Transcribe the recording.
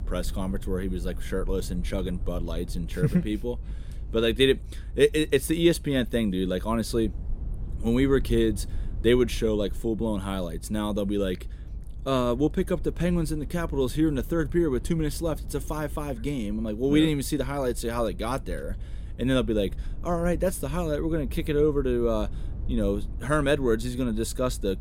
press conference where he was like shirtless and chugging Bud Lights and chirping people. But like, they didn't, it, it, it's the ESPN thing, dude. Like, honestly, when we were kids, they would show like full blown highlights. Now they'll be like, uh, we'll pick up the Penguins in the Capitals here in the third period with two minutes left. It's a 5 5 game. I'm like, well, we yeah. didn't even see the highlights of so how they got there. And then they'll be like, all right, that's the highlight. We're going to kick it over to, uh, you know, Herm Edwards, he's going to discuss the